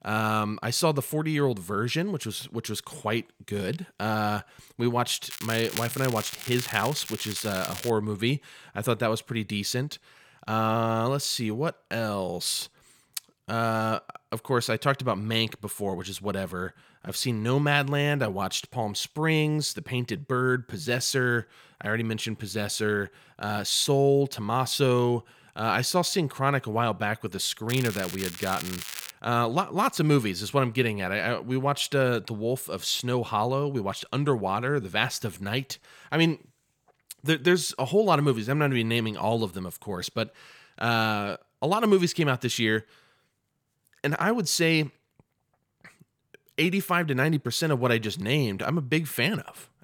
Um, I saw the forty-year-old version, which was which was quite good. Uh, we watched my wife and I watched His House, which is a, a horror movie. I thought that was pretty decent. Uh, let's see what else. Uh, of course, I talked about Mank before, which is whatever. I've seen Nomadland. I watched Palm Springs, The Painted Bird, Possessor. I already mentioned Possessor, uh, Soul, Tommaso. Uh, I saw syncronic a while back with the screener that we had gotten. Uh, lo- lots of movies is what I'm getting at. I, I, we watched uh, The Wolf of Snow Hollow. We watched Underwater, The Vast of Night. I mean, there, there's a whole lot of movies. I'm not going to be naming all of them, of course, but uh, a lot of movies came out this year. And I would say 85 to 90% of what I just named, I'm a big fan of,